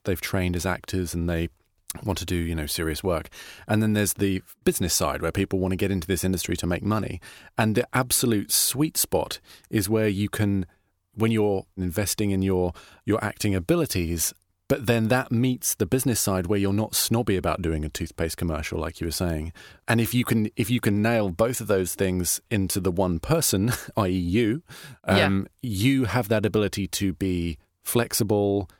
they've trained as actors and they. Want to do you know serious work, and then there's the business side where people want to get into this industry to make money. And the absolute sweet spot is where you can, when you're investing in your your acting abilities, but then that meets the business side where you're not snobby about doing a toothpaste commercial, like you were saying. And if you can if you can nail both of those things into the one person, i.e., you, um, yeah. you have that ability to be flexible